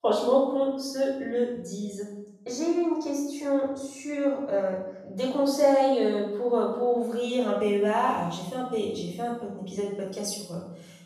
qu'on se le dise. J'ai eu une question sur euh, des conseils pour pour ouvrir un PEA. Alors j'ai fait un P... j'ai fait un, pod... un épisode de podcast sur euh,